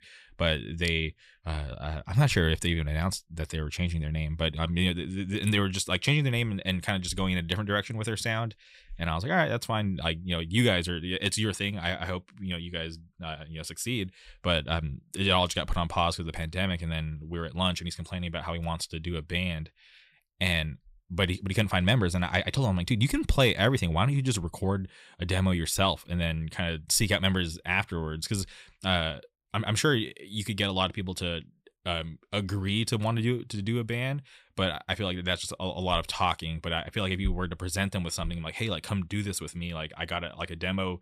but they uh, I'm not sure if they even announced that they were changing their name, but um, you know, th- th- and they were just like changing their name and, and kind of just going in a different direction with their sound. And I was like, all right, that's fine. Like, you know, you guys are, it's your thing. I, I hope, you know, you guys, uh, you know, succeed, but um, it all just got put on pause with the pandemic. And then we are at lunch and he's complaining about how he wants to do a band. And, but he, but he couldn't find members. And I, I told him I'm like, dude, you can play everything. Why don't you just record a demo yourself and then kind of seek out members afterwards? Cause, uh, I'm sure you could get a lot of people to um, agree to want to do to do a band, but I feel like that's just a, a lot of talking. But I feel like if you were to present them with something, like, "Hey, like come do this with me," like I got it, like a demo,